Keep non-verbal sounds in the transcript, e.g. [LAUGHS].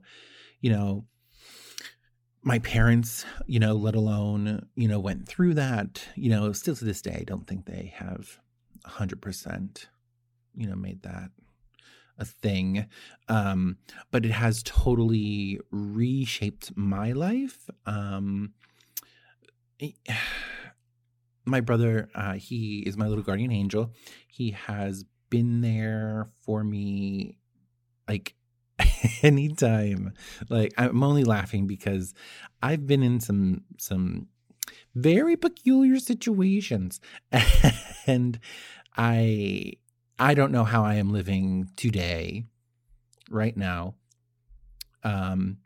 you know my parents you know, let alone you know went through that you know still to this day, I don't think they have a hundred percent you know made that a thing um but it has totally reshaped my life um it, my brother uh, he is my little guardian angel. he has been there for me like [LAUGHS] any time like I'm only laughing because I've been in some some very peculiar situations [LAUGHS] and i I don't know how I am living today right now um